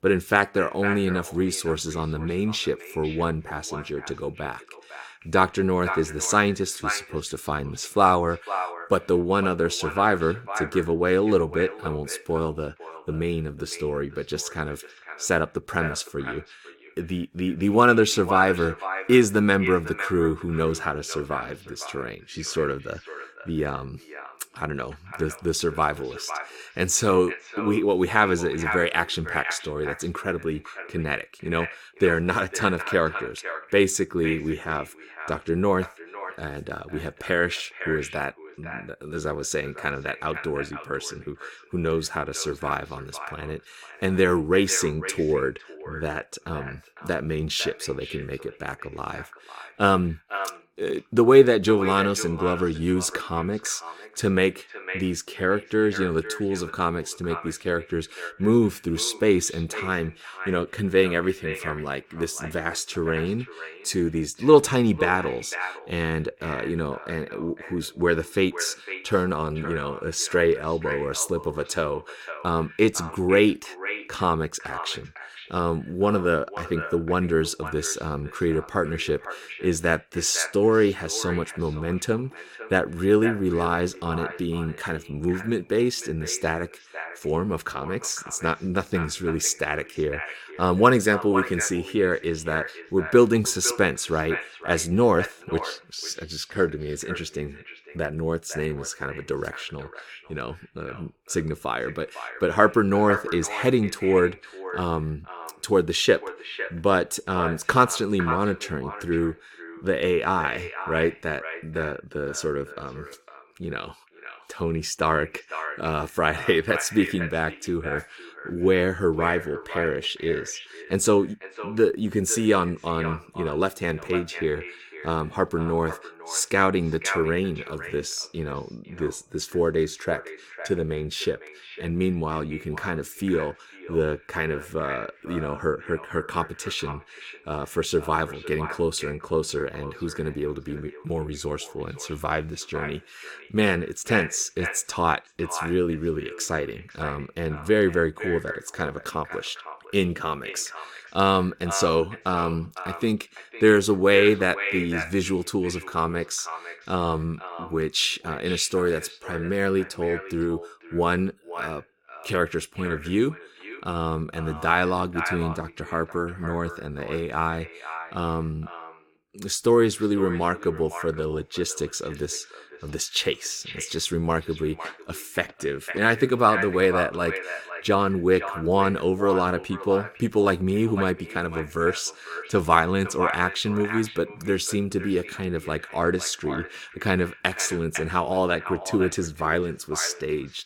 but in fact, there are only enough resources on the main ship for one passenger to go back. Dr. North is the scientist who's supposed to find this flower, but the one other survivor, to give away a little bit, I won't spoil the, the main of the story, but just kind of set up the premise for you. The, the, the one other survivor is the member of the crew who knows how to survive this terrain. She's sort of the, the, um, I don't know the the survivalist, and so we what we have is a, is a very action packed story that's incredibly kinetic. You know, there are not a ton of characters. Basically, we have Doctor North, and uh, we have Parrish, who is that as I was saying, kind of that outdoorsy person who who knows how to survive on this planet, and they're racing toward that um that main ship so they can make it back alive. Um, the way that Jovellanos and Glover use comics to make these characters, you know, the tools of comics to make these characters move through space and time, you know, conveying everything from like this vast terrain to these little tiny battles and uh you know and who's where the fates turn on, you know, a stray elbow or a slip of a toe. Um it's great Comics action. Um, one of the, I think, the wonders of this um, creator partnership is that the story has so much momentum that really relies on it being kind of movement based in the static form of comics. It's not nothing is really static here. Um, one example we can see here is that we're building suspense, right? As North, which I just occurred to me, is interesting. That North's name is kind of a directional, you know, um, signifier. But but Harper North is heading toward um, toward the ship, but um, it's constantly monitoring through the AI, right? That the the sort of um, you know Tony Stark uh, Friday that's speaking back to her where her rival Parrish is, and so the you can see on on you know left hand page here. Um, Harper North scouting the terrain of this, you know, this this four days trek to the main ship. And meanwhile, you can kind of feel the kind of, uh, you know, her her her competition uh, for survival getting closer and closer. And who's going to be able to be more resourceful and survive this journey? Man, it's tense. It's taut. It's really really exciting Um and very very cool that it's kind of accomplished. In comics. Um, and so um, I think there's a way that these visual tools of comics, um, which uh, in a story that's primarily told through one uh, character's point of view um, and the dialogue between Dr. Harper, North, and the AI, um, the story is really remarkable for the logistics of this of this chase and it's just remarkably effective and i think about the way that like john wick won over a lot of people people like me who might be kind of averse to violence or action movies but there seemed to be a kind of like artistry a kind of excellence in how all that gratuitous violence was